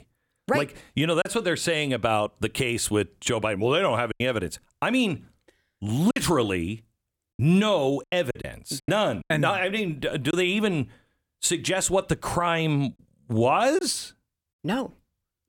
Right. Like you know that's what they're saying about the case with Joe Biden. Well, they don't have any evidence. I mean literally no evidence. Mm-hmm. None. And I mean do they even suggest what the crime was? No.